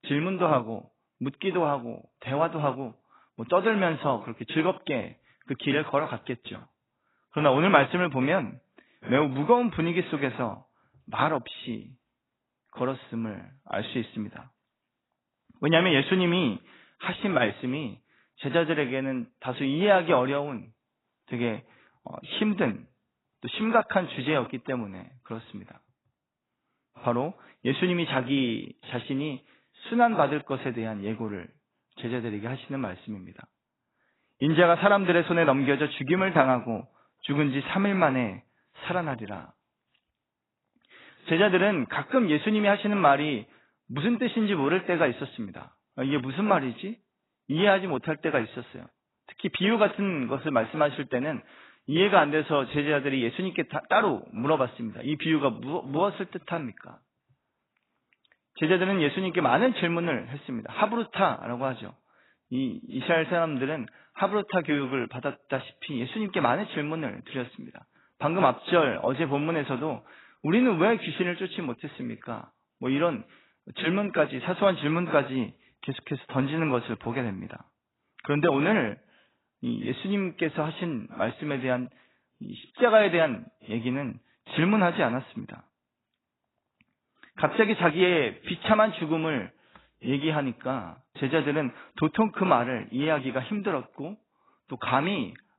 질문도 하고 묻기도 하고 대화도 하고 뭐 떠들면서 그렇게 즐겁게 그 길을 걸어갔겠죠. 그러나 오늘 말씀을 보면 매우 무거운 분위기 속에서 말 없이 걸었음을 알수 있습니다. 왜냐하면 예수님이 하신 말씀이 제자들에게는 다소 이해하기 어려운 되게 힘든 또 심각한 주제였기 때문에 그렇습니다. 바로 예수님이 자기 자신이 순환받을 것에 대한 예고를 제자들에게 하시는 말씀입니다. 인자가 사람들의 손에 넘겨져 죽임을 당하고 죽은 지 3일 만에 살아나리라. 제자들은 가끔 예수님이 하시는 말이 무슨 뜻인지 모를 때가 있었습니다. 이게 무슨 말이지? 이해하지 못할 때가 있었어요. 특히 비유 같은 것을 말씀하실 때는 이해가 안 돼서 제자들이 예수님께 다, 따로 물어봤습니다. 이 비유가 무, 무엇을 뜻합니까? 제자들은 예수님께 많은 질문을 했습니다. 하브루타라고 하죠. 이 이스라엘 사람들은 하브루타 교육을 받았다시피 예수님께 많은 질문을 드렸습니다. 방금 앞절 어제 본문에서도 우리는 왜 귀신을 쫓지 못했습니까? 뭐 이런 질문까지 사소한 질문까지 계속해서 던지는 것을 보게 됩니다. 그런데 오늘 예수님께서 하신 말씀에 대한 십자가에 대한 얘기는 질문하지 않았습니다. 갑자기 자기의 비참한 죽음을 얘기하니까 제자들은 도통 그 말을 이해하기가 힘들었고 또 감히